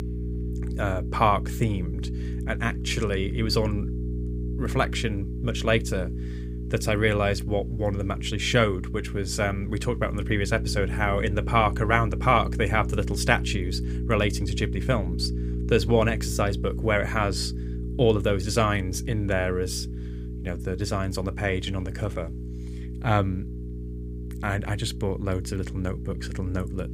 uh, park-themed and actually it was on reflection much later that i realized what one of them actually showed which was um, we talked about in the previous episode how in the park around the park they have the little statues relating to Ghibli films there's one exercise book where it has all of those designs in there as you know the designs on the page and on the cover um, I I just bought loads of little notebooks, little